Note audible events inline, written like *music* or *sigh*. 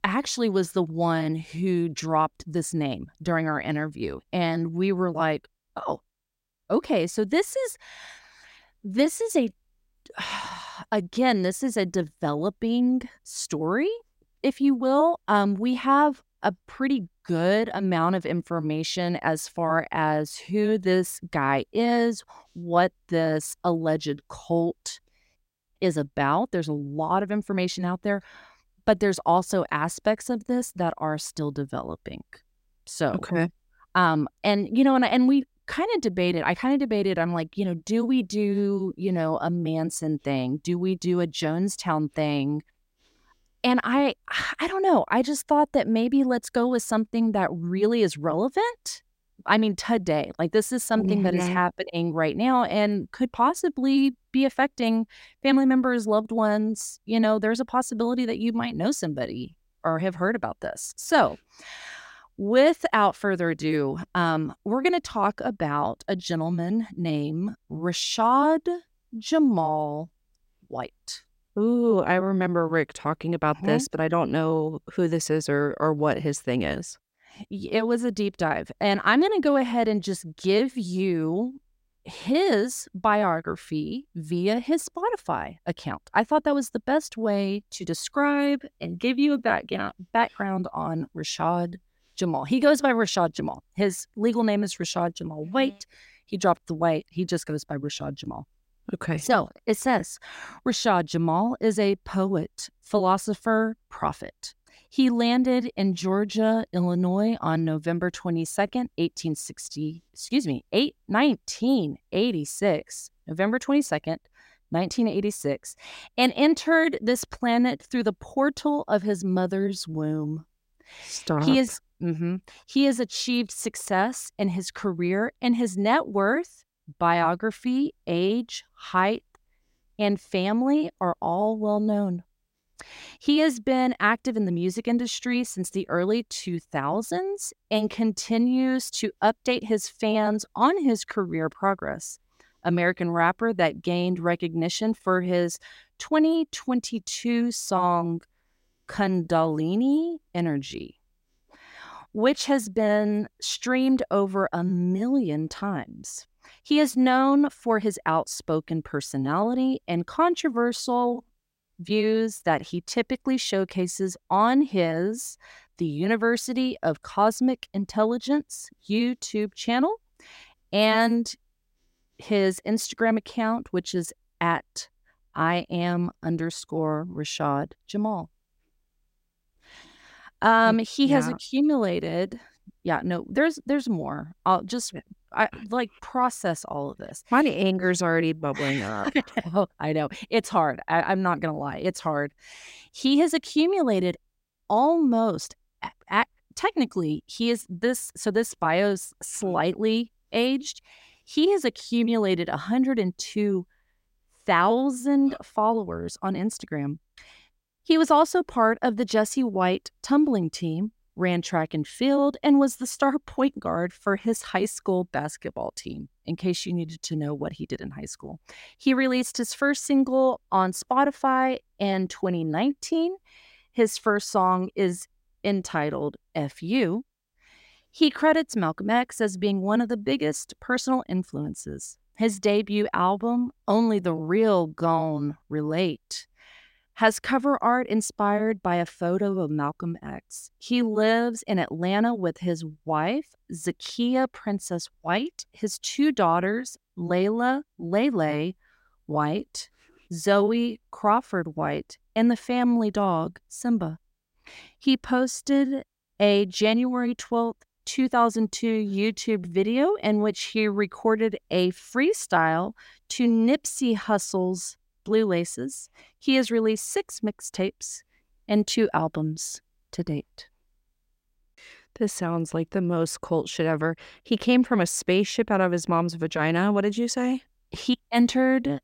actually was the one who dropped this name during our interview and we were like, "Oh, okay, so this is this is a Again, this is a developing story, if you will. Um, we have a pretty good amount of information as far as who this guy is, what this alleged cult is about. There's a lot of information out there, but there's also aspects of this that are still developing. So, okay, um, and you know, and, and we. Kind of debated. I kind of debated. I'm like, you know, do we do, you know, a Manson thing? Do we do a Jonestown thing? And I, I don't know. I just thought that maybe let's go with something that really is relevant. I mean, today, like, this is something mm-hmm. that is happening right now and could possibly be affecting family members, loved ones. You know, there's a possibility that you might know somebody or have heard about this. So without further ado, um, we're gonna talk about a gentleman named Rashad Jamal White. Ooh, I remember Rick talking about mm-hmm. this, but I don't know who this is or or what his thing is. It was a deep dive and I'm gonna go ahead and just give you his biography via his Spotify account. I thought that was the best way to describe and give you a background background on Rashad. Jamal. He goes by Rashad Jamal. His legal name is Rashad Jamal White. He dropped the white. He just goes by Rashad Jamal. Okay. So it says, Rashad Jamal is a poet, philosopher, prophet. He landed in Georgia, Illinois, on November twenty second, eighteen sixty. Excuse me, eight, 1986. November twenty second, nineteen eighty six, and entered this planet through the portal of his mother's womb. Star. He is. Mm-hmm. He has achieved success in his career and his net worth, biography, age, height, and family are all well known. He has been active in the music industry since the early 2000s and continues to update his fans on his career progress. American rapper that gained recognition for his 2022 song, Kundalini Energy which has been streamed over a million times he is known for his outspoken personality and controversial views that he typically showcases on his the university of cosmic intelligence youtube channel and his instagram account which is at i am underscore rashad jamal um he yeah. has accumulated yeah no there's there's more i'll just i like process all of this my anger's already bubbling up *laughs* oh, i know it's hard I, i'm not gonna lie it's hard he has accumulated almost at, at, technically he is this so this bio's slightly hmm. aged he has accumulated 102000 followers on instagram he was also part of the Jesse White tumbling team, ran track and field, and was the star point guard for his high school basketball team, in case you needed to know what he did in high school. He released his first single on Spotify in 2019. His first song is entitled FU. He credits Malcolm X as being one of the biggest personal influences. His debut album, Only the Real Gone Relate. Has cover art inspired by a photo of Malcolm X. He lives in Atlanta with his wife, Zakia Princess White, his two daughters, Layla Lele White, Zoe Crawford White, and the family dog, Simba. He posted a January 12, 2002 YouTube video in which he recorded a freestyle to Nipsey Hustle's. Blue laces. He has released six mixtapes and two albums to date. This sounds like the most cult shit ever. He came from a spaceship out of his mom's vagina. What did you say? He entered